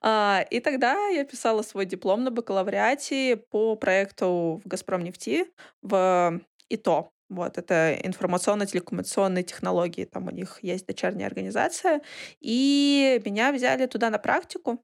а, и тогда я писала свой диплом на бакалавриате по проекту в Газпромнефти в ИТО, вот это информационно-телекоммуникационные технологии, там у них есть дочерняя организация, и меня взяли туда на практику.